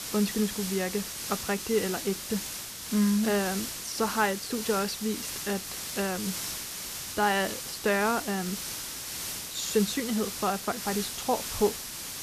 undskyldning skulle virke oprigtig eller ægte, mm-hmm. øhm, så har et studie også vist, at øhm, der er større øhm, sandsynlighed for, at folk faktisk tror på